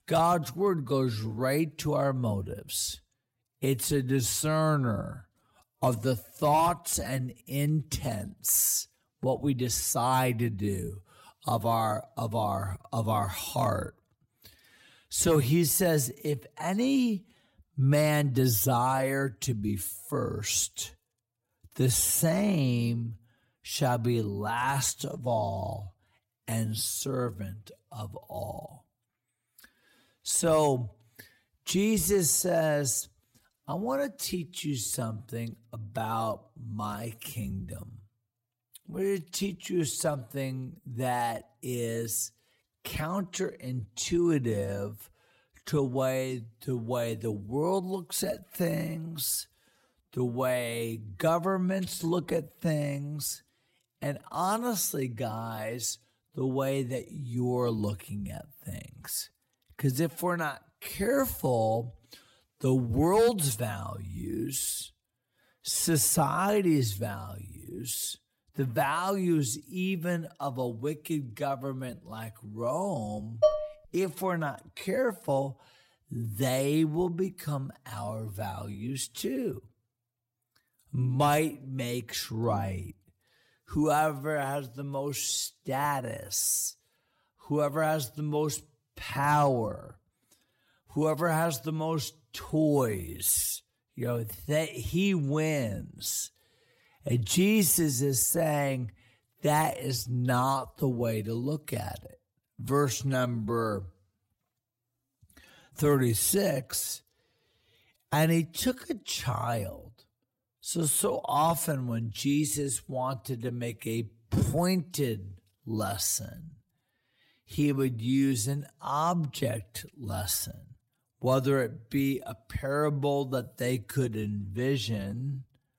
God's word goes right to our motives. It's a discerner of the thoughts and intents what we decide to do of our of our of our heart. So he says, "If any man desire to be first, the same shall be last of all and servant of all." So Jesus says, I want to teach you something about my kingdom. We're going to teach you something that is counterintuitive to the way the world looks at things, the way governments look at things, and honestly, guys, the way that you're looking at things. Because if we're not careful, the world's values, society's values, the values even of a wicked government like Rome, if we're not careful, they will become our values too. Might makes right. Whoever has the most status, whoever has the most power, whoever has the most toys, you know, th- he wins. And Jesus is saying that is not the way to look at it. Verse number 36 and he took a child. So, so often when Jesus wanted to make a pointed lesson, he would use an object lesson, whether it be a parable that they could envision.